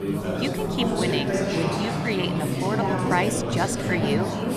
you can keep winning when you create an affordable price just for you